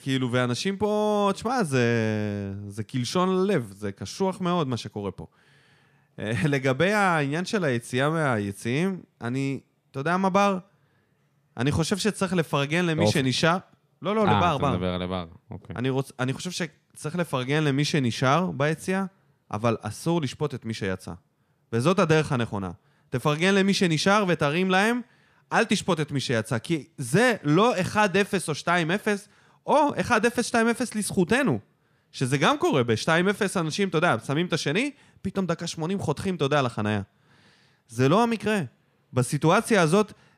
ואנשים פה, תשמע, זה כלשון לב, זה קשוח מאוד מה שקורה פה. לגבי העניין של היציאה והיציאים, אני, אתה יודע מה בר? אני חושב שצריך לפרגן למי שנשאר. לא, לא, לבר, בר. אה, אתה מדבר על לבר, אוקיי. אני חושב שצריך לפרגן למי שנשאר ביציאה, אבל אסור לשפוט את מי שיצא. וזאת הדרך הנכונה. תפרגן למי שנשאר ותרים להם. אל תשפוט את מי שיצא, כי זה לא 1-0 או 2-0, או 1-0-2-0 לזכותנו, שזה גם קורה ב-2-0 אנשים, אתה יודע, שמים את השני, פתאום דקה 80 חותכים, אתה יודע, לחניה. זה לא המקרה. בסיטואציה הזאת,